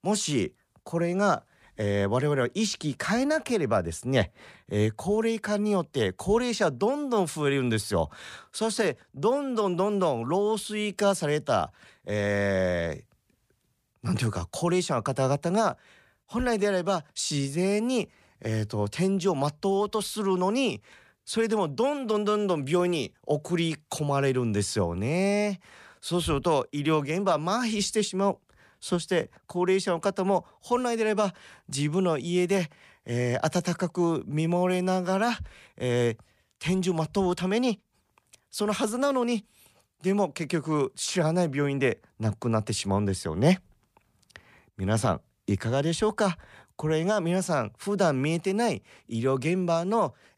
もしこれがえー、我々は意識変えなければですね、えー、高齢化によって高齢者はどんどん増えるんですよ。そして、どんどんどんどん老衰化された、何、えー、て言うか高齢者の方々が、本来であれば自然に、えー、と天井を待とうとするのに、それでもどんどんどんどん病院に送り込まれるんですよね。そうすると医療現場麻痺してしまう。そして高齢者の方も本来であれば自分の家で温かく見守れながらえ天井をまとうためにそのはずなのにでも結局知らない病院で亡くなってしまうんですよね。皆さんいかがでしょうかこれが皆さん普段見えてない医療現場の